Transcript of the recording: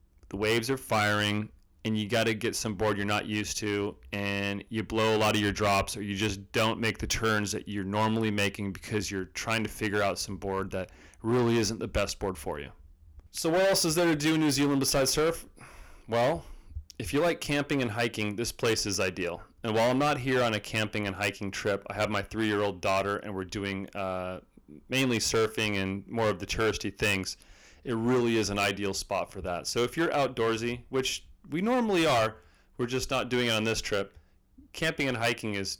The waves are firing, and you got to get some board you're not used to, and you blow a lot of your drops, or you just don't make the turns that you're normally making because you're trying to figure out some board that really isn't the best board for you. So, what else is there to do in New Zealand besides surf? Well, if you like camping and hiking, this place is ideal. And while I'm not here on a camping and hiking trip, I have my three year old daughter, and we're doing uh, mainly surfing and more of the touristy things. It really is an ideal spot for that. So, if you're outdoorsy, which we normally are, we're just not doing it on this trip, camping and hiking is